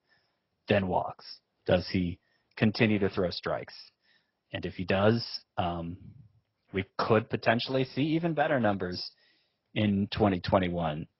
than walks. Does he? continue to throw strikes and if he does um, we could potentially see even better numbers in